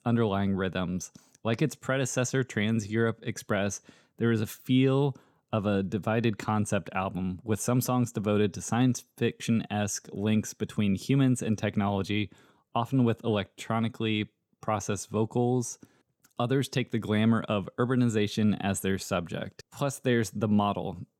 underlying rhythms. Like its predecessor, trans Europe express. There is a feel of a divided concept album with some songs devoted to science fiction esque links between humans and technology Often with electronically processed vocals. Others take the glamour of urbanization as their subject. Plus, there's The Model,